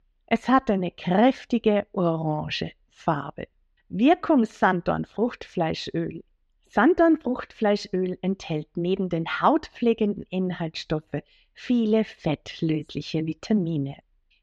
Es hat eine kräftige orange Farbe. Wirkungs-Fruchtfleischöl Santorn-Fruchtfleischöl enthält neben den hautpflegenden Inhaltsstoffen viele fettlösliche Vitamine.